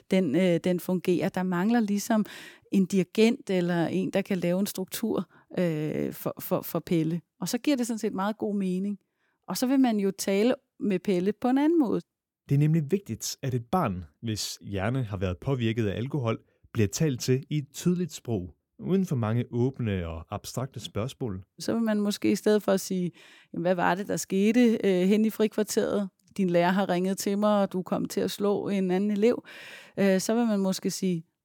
den, øh, den fungerer. Der mangler ligesom en dirigent eller en, der kan lave en struktur øh, for, for, for Pelle. Og så giver det sådan set meget god mening. Og så vil man jo tale med Pelle på en anden måde. Det er nemlig vigtigt, at et barn, hvis hjerne har været påvirket af alkohol, bliver talt til i et tydeligt sprog uden for mange åbne og abstrakte spørgsmål. Så vil man måske i stedet for at sige, jamen, hvad var det, der skete øh, hen i frikvarteret? Din lærer har ringet til mig, og du kom til at slå en anden elev. Øh, så vil man måske sige,